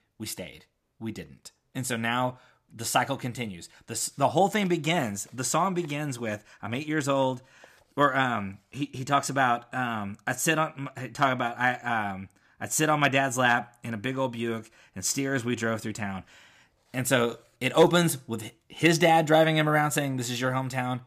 we stayed. We didn't. And so now the cycle continues. The the whole thing begins. The song begins with, "I'm eight years old," or um, he he talks about um, I'd sit on talk about I um, I'd sit on my dad's lap in a big old Buick and steer as we drove through town. And so it opens with his dad driving him around saying, "This is your hometown."